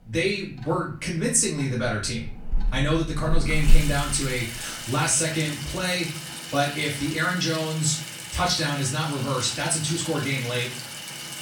they were convincingly the better team. I know that the Cardinals game came down to a last second play, but if the Aaron Jones touchdown is not reversed, that's a two score game late.